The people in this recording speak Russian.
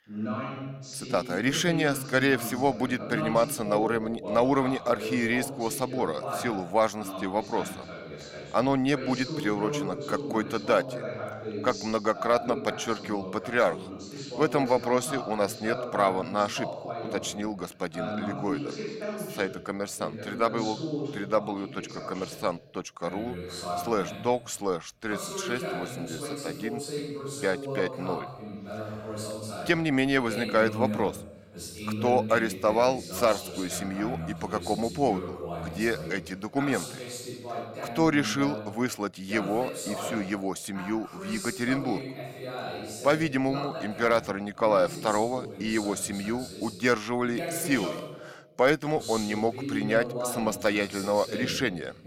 Цитата. Решение, скорее всего, будет приниматься на уровне, на уровне, архиерейского собора в силу важности вопроса. Оно не будет приурочено к какой-то дате. Как многократно подчеркивал патриарх, в этом вопросе у нас нет права на ошибку, уточнил господин Легойда. С сайта Коммерсант. www.kommersant.ru slash doc slash 3681550 тем не менее возникает вопрос, кто арестовал царскую семью и по какому поводу, где эти документы, кто решил выслать его и всю его семью в Екатеринбург. По-видимому, император Николая II и его семью удерживали силой, поэтому он не мог принять самостоятельного решения,